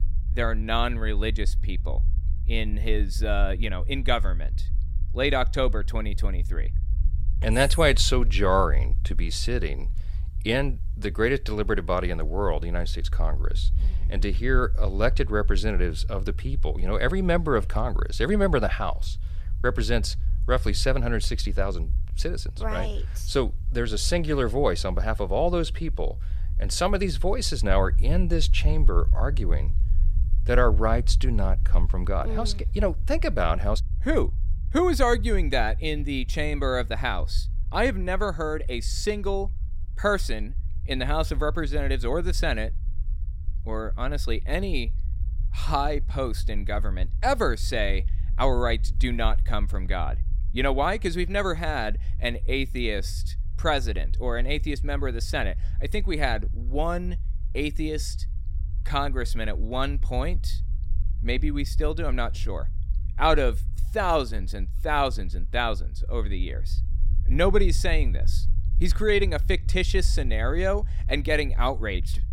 there are non-religious people in his, uh, you know, in government. Late October, twenty twenty-three, and that's why it's so jarring to be sitting. In the greatest deliberative body in the world, the United States Congress, mm. and to hear elected representatives of the people—you know, every member of Congress, every member of the House—represents roughly seven hundred sixty thousand citizens. Right. right. So there's a singular voice on behalf of all those people, and some of these voices now are in this chamber arguing that our rights do not come from God. Mm. House, you know, think about how who who is arguing that in the chamber of the House? I have never heard a single. Person in the House of Representatives or the Senate, or honestly, any high post in government, ever say our rights do not come from God. You know why? Because we've never had an atheist president or an atheist member of the Senate. I think we had one atheist congressman at one point. Maybe we still do? I'm not sure. Out of thousands and thousands and thousands over the years. Nobody's saying this. He's creating a fictitious scenario and getting outraged